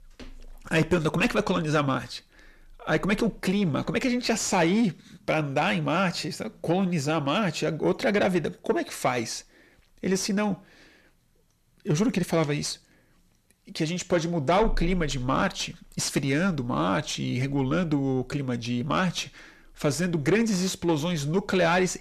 aí pergunta como é que vai colonizar Marte aí como é que é o clima como é que a gente ia sair para andar em Marte colonizar Marte a outra gravida como é que faz ele se assim, não eu juro que ele falava isso que a gente pode mudar o clima de Marte, esfriando Marte e regulando o clima de Marte, fazendo grandes explosões nucleares